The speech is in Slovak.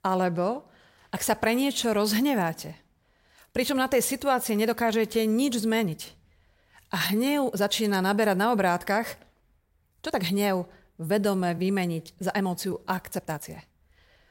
Alebo, ak sa pre niečo rozhneváte, pričom na tej situácii nedokážete nič zmeniť a hnev začína naberať na obrátkach, čo tak hnev vedome vymeniť za emóciu akceptácie?